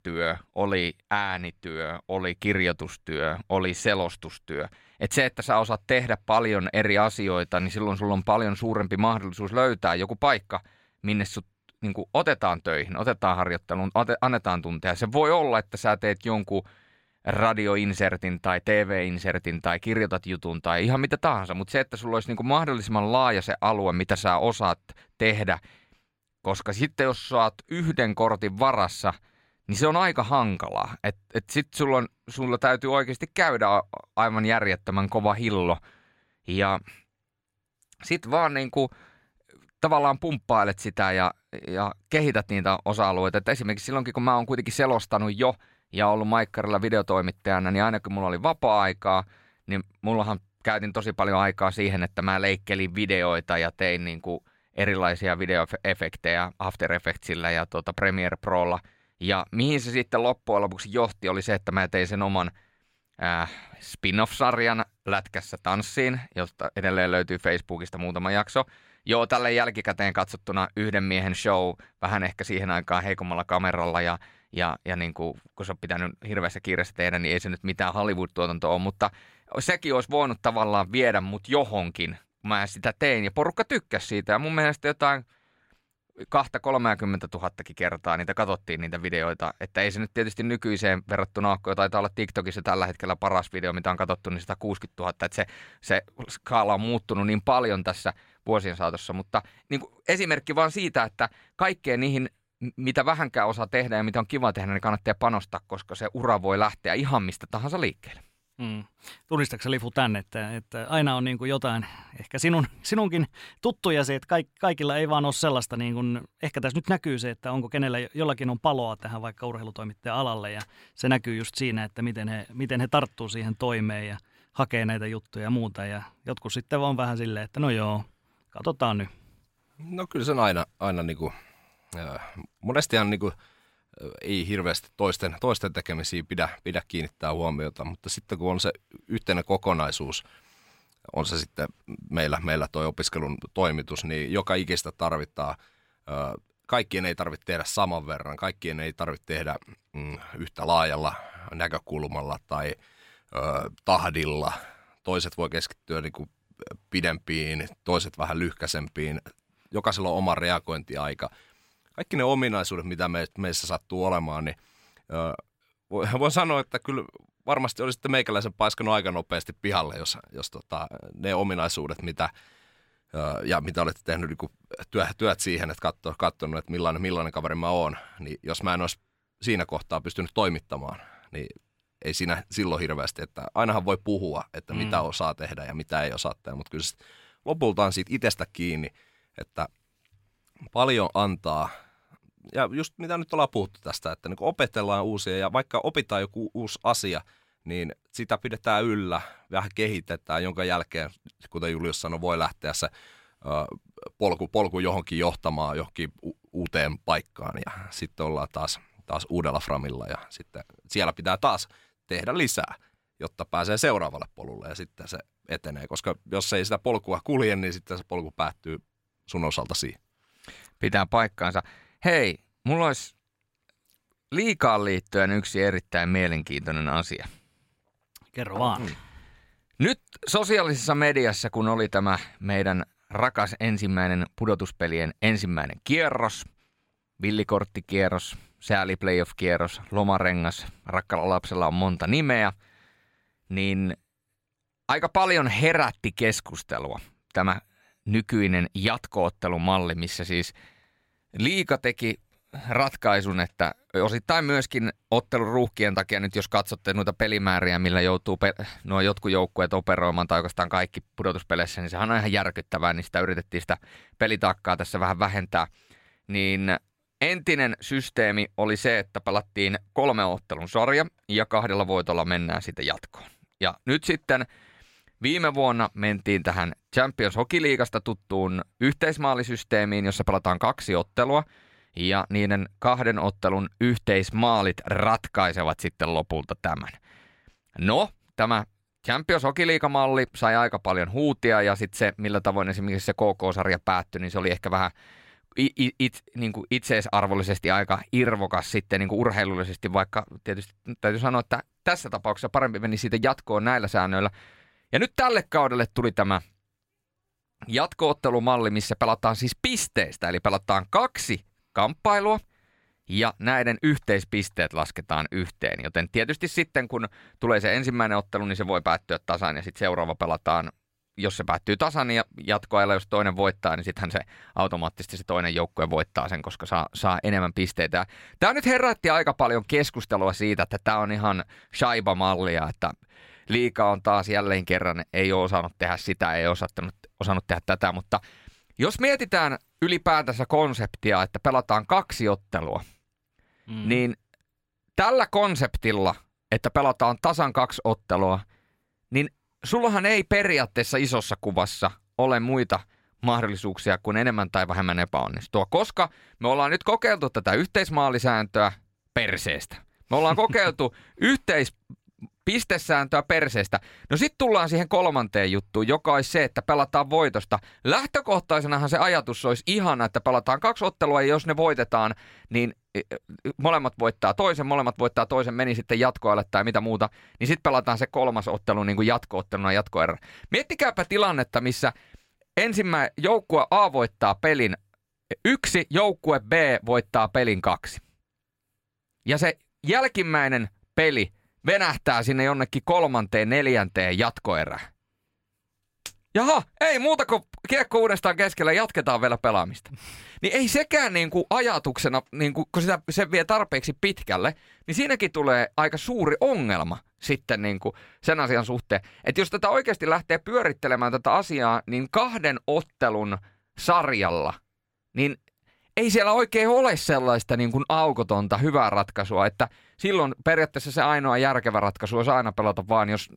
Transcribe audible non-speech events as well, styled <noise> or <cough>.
oli äänityö, oli kirjoitustyö, oli selostustyö. Että se, että sä osaat tehdä paljon eri asioita, niin silloin sulla on paljon suurempi mahdollisuus löytää joku paikka, minne sut niinku, otetaan töihin, otetaan harjoitteluun, ot- annetaan tunteja. Se voi olla, että sä teet jonkun radioinsertin tai tv-insertin tai kirjoitat jutun tai ihan mitä tahansa, mutta se, että sulla olisi niinku, mahdollisimman laaja se alue, mitä sä osaat tehdä, koska sitten jos saat yhden kortin varassa, niin se on aika hankalaa. Että et sitten sulla, sulla, täytyy oikeasti käydä aivan järjettömän kova hillo. Ja sitten vaan niin kuin tavallaan pumppailet sitä ja, ja kehität niitä osa-alueita. Et esimerkiksi silloinkin, kun mä oon kuitenkin selostanut jo ja ollut Maikkarilla videotoimittajana, niin aina kun mulla oli vapaa-aikaa, niin mullahan käytin tosi paljon aikaa siihen, että mä leikkelin videoita ja tein niin kuin Erilaisia videoefektejä, After Effectsillä ja tuota Premiere Prolla. Ja mihin se sitten loppujen lopuksi johti, oli se, että mä tein sen oman äh, spin-off-sarjan Lätkässä Tanssiin, josta edelleen löytyy Facebookista muutama jakso. Joo, tälle jälkikäteen katsottuna yhden miehen show, vähän ehkä siihen aikaan heikommalla kameralla. Ja, ja, ja niin kuin, kun se on pitänyt hirveässä kiireessä tehdä, niin ei se nyt mitään Hollywood-tuotantoa ole, mutta sekin olisi voinut tavallaan viedä mut johonkin. Mä sitä tein ja porukka tykkäsi siitä ja mun mielestä jotain 2-30 000 kertaa niitä katsottiin niitä videoita. Että ei se nyt tietysti nykyiseen verrattuna, kun jo taitaa olla TikTokissa tällä hetkellä paras video mitä on katsottu, niin 160 000, että se, se skaala on muuttunut niin paljon tässä vuosien saatossa. Mutta niin esimerkki vaan siitä, että kaikkeen niihin mitä vähänkään osaa tehdä ja mitä on kiva tehdä, niin kannattaa panostaa, koska se ura voi lähteä ihan mistä tahansa liikkeelle. Mm. – Tunnistatko Lifu, tänne, että, että aina on niin kuin jotain ehkä sinun, sinunkin tuttuja se, että kaikki, kaikilla ei vaan ole sellaista, niin kuin, ehkä tässä nyt näkyy se, että onko kenellä jollakin on paloa tähän vaikka urheilutoimittajan alalle, ja se näkyy just siinä, että miten he, miten he tarttuu siihen toimeen ja hakee näitä juttuja ja muuta, ja jotkut sitten vaan vähän silleen, että no joo, katsotaan nyt. – No kyllä se on aina, monestihan aina niin kuin... Äh, ei hirveästi toisten, toisten tekemisiin pidä, pidä kiinnittää huomiota, mutta sitten kun on se yhtenä kokonaisuus, on se sitten meillä, meillä toi opiskelun toimitus, niin joka ikistä tarvitaan, kaikkien ei tarvitse tehdä saman verran, kaikkien ei tarvitse tehdä yhtä laajalla näkökulmalla tai tahdilla. Toiset voi keskittyä niin kuin pidempiin, toiset vähän lyhkäsempiin, jokaisella on oma reagointiaika. Kaikki ne ominaisuudet, mitä meissä sattuu olemaan, niin voin sanoa, että kyllä varmasti olisitte meikäläisen paiskanut aika nopeasti pihalle, jos, jos tota, ne ominaisuudet, mitä, ja mitä olette tehnyt niin työt siihen, että katso, katsonut, että millainen, millainen kaveri mä oon, niin jos mä en olisi siinä kohtaa pystynyt toimittamaan, niin ei siinä silloin hirveästi, että ainahan voi puhua, että mitä osaa tehdä ja mitä ei osaa tehdä, mutta kyllä siis lopulta on siitä itsestä kiinni, että paljon antaa... Ja just mitä nyt ollaan puhuttu tästä, että niin kun opetellaan uusia ja vaikka opitaan joku uusi asia, niin sitä pidetään yllä, vähän kehitetään, jonka jälkeen, kuten Julius sanoi, voi lähteä se polku, polku johonkin johtamaan johonkin uuteen paikkaan. Ja sitten ollaan taas, taas uudella framilla ja sitten siellä pitää taas tehdä lisää, jotta pääsee seuraavalle polulle ja sitten se etenee, koska jos ei sitä polkua kulje, niin sitten se polku päättyy sun osalta siihen. Pitää paikkaansa. Hei, mulla olisi liikaan liittyen yksi erittäin mielenkiintoinen asia. Kerro vaan. Nyt sosiaalisessa mediassa, kun oli tämä meidän rakas ensimmäinen pudotuspelien ensimmäinen kierros, villikorttikierros, sääli playoff kierros, lomarengas, rakkalla lapsella on monta nimeä, niin aika paljon herätti keskustelua tämä nykyinen jatkoottelumalli, missä siis Liika teki ratkaisun, että osittain myöskin ottelun takia, nyt jos katsotte noita pelimääriä, millä joutuu pe- nuo jotkut joukkueet operoimaan tai oikeastaan kaikki pudotuspeleissä, niin sehän on ihan järkyttävää, niin sitä yritettiin sitä pelitaakkaa tässä vähän vähentää. Niin entinen systeemi oli se, että pelattiin kolme ottelun sarja ja kahdella voitolla mennään sitten jatkoon. Ja nyt sitten Viime vuonna mentiin tähän Champions Hockey tuttuun yhteismaalisysteemiin, jossa pelataan kaksi ottelua, ja niiden kahden ottelun yhteismaalit ratkaisevat sitten lopulta tämän. No, tämä Champions Hockey sai aika paljon huutia, ja sitten se, millä tavoin esimerkiksi se KK-sarja päättyi, niin se oli ehkä vähän itsesarvollisesti aika irvokas sitten niin kuin urheilullisesti, vaikka tietysti täytyy sanoa, että tässä tapauksessa parempi meni sitten jatkoon näillä säännöillä. Ja nyt tälle kaudelle tuli tämä jatko missä pelataan siis pisteistä, eli pelataan kaksi kamppailua, ja näiden yhteispisteet lasketaan yhteen. Joten tietysti sitten, kun tulee se ensimmäinen ottelu, niin se voi päättyä tasan, ja sitten seuraava pelataan, jos se päättyy tasan, niin jatkoailla, jos toinen voittaa, niin sittenhän se automaattisesti se toinen joukkue voittaa sen, koska saa, saa enemmän pisteitä. Ja tämä nyt herätti aika paljon keskustelua siitä, että tämä on ihan shaiba-mallia, että Liika on taas jälleen kerran ei ole osannut tehdä sitä, ei osannut tehdä tätä, mutta jos mietitään ylipäätänsä konseptia, että pelataan kaksi ottelua, mm. niin tällä konseptilla, että pelataan tasan kaksi ottelua, niin sullahan ei periaatteessa isossa kuvassa ole muita mahdollisuuksia kuin enemmän tai vähemmän epäonnistua, koska me ollaan nyt kokeiltu tätä yhteismaalisääntöä perseestä. Me ollaan kokeiltu <laughs> yhteis pistesääntöä perseestä. No sit tullaan siihen kolmanteen juttuun, joka ei se, että pelataan voitosta. Lähtökohtaisenahan se ajatus olisi ihana, että pelataan kaksi ottelua ja jos ne voitetaan, niin molemmat voittaa toisen, molemmat voittaa toisen, meni sitten jatkoalle tai ja mitä muuta, niin sitten pelataan se kolmas ottelu niin kuin jatkootteluna jatkoerran. Miettikääpä tilannetta, missä ensimmäinen joukkue A voittaa pelin yksi, joukkue B voittaa pelin kaksi. Ja se jälkimmäinen peli Venähtää sinne jonnekin kolmanteen, neljänteen jatkoerään. Jaha, ei muuta kuin kiekko uudestaan keskellä, jatketaan vielä pelaamista. Niin ei sekään niinku ajatuksena, niinku, kun se vie tarpeeksi pitkälle, niin siinäkin tulee aika suuri ongelma sitten niinku sen asian suhteen, että jos tätä oikeasti lähtee pyörittelemään tätä asiaa, niin kahden ottelun sarjalla, niin ei siellä oikein ole sellaista niin kuin aukotonta hyvää ratkaisua, että silloin periaatteessa se ainoa järkevä ratkaisu on aina pelata, vaan jos